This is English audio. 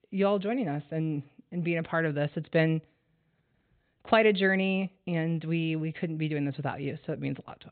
y'all joining us and and being a part of this. It's been. Quite a journey, and we we couldn't be doing this without you. So it means a lot to